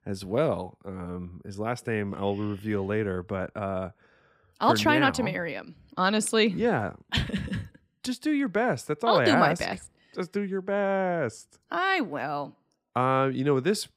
as well. Um, his last name I'll reveal later, but uh, I'll for try now, not to marry him, honestly. Yeah. just do your best. That's I'll all I ask. i do my best. Just do your best. I will. Uh, you know, this